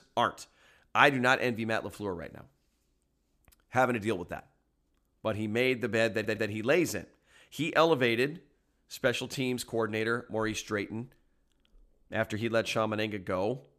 aren't. I do not envy Matt LaFleur right now. Having to deal with that. But he made the bed that he lays in. He elevated special teams coordinator, Maurice Drayton, after he let Shamanenga go.